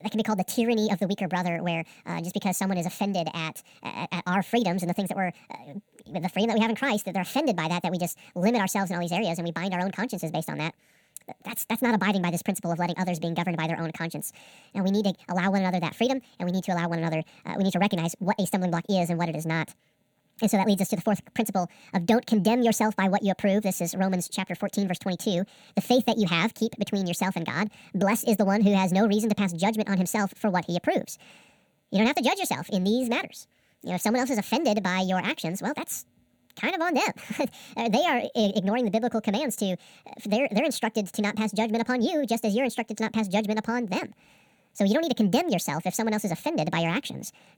that can be called the tyranny of the weaker brother, where uh, just because someone is offended at, at at our freedoms and the things that we're uh, with the freedom that we have in Christ that they're offended by that that we just limit ourselves in all these areas and we bind our own consciences based on that that's that's not abiding by this principle of letting others being governed by their own conscience now we need to allow one another that freedom and we need to allow one another uh, we need to recognize what a stumbling block is and what it is not and so that leads us to the fourth principle of don't condemn yourself by what you approve this is Romans chapter fourteen verse twenty two the faith that you have keep between yourself and god blessed is the one who has no reason to pass judgment on himself for what he approves you don't have to judge yourself in these matters you know if someone else is offended by your actions well that's kind of on them they are ignoring the biblical commands to they're, they're instructed to not pass judgment upon you just as you're instructed to not pass judgment upon them so you don't need to condemn yourself if someone else is offended by your actions